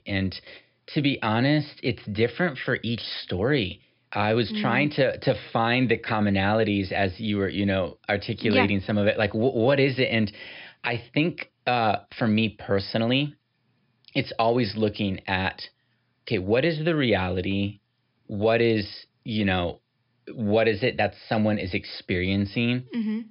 And to be honest, it's different for each story. I was mm-hmm. trying to, to find the commonalities as you were, you know, articulating yeah. some of it. like, w- what is it? And I think uh, for me personally, it's always looking at, okay, what is the reality? What is you know, what is it that someone is experiencing, mm-hmm.